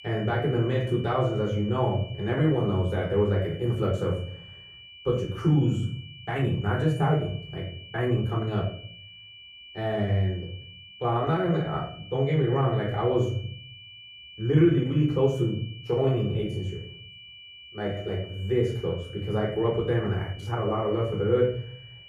And back in the mid 2000s, as you know, and everyone knows that there was like an influx of bunch of crews banging, not just tagging, like banging coming up, and. But I'm not gonna. Uh, don't get me wrong. Like I was, literally, really close to joining 18th Street, like like this close because I grew up with them and I just had a lot of love for the hood.